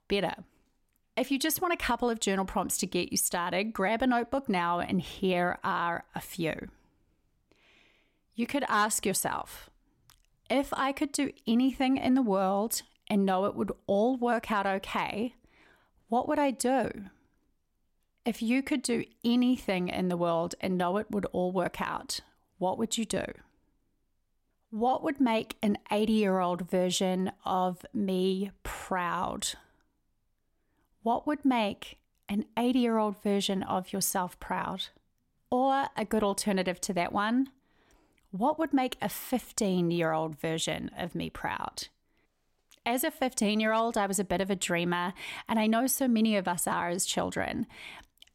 better. If you just want a couple of journal prompts to get you started, grab a notebook now and here are a few. You could ask yourself, if I could do anything in the world and know it would all work out okay, what would I do? If you could do anything in the world and know it would all work out, what would you do? What would make an 80 year old version of me proud? What would make an 80 year old version of yourself proud? Or a good alternative to that one, what would make a 15 year old version of me proud? As a 15 year old, I was a bit of a dreamer, and I know so many of us are as children.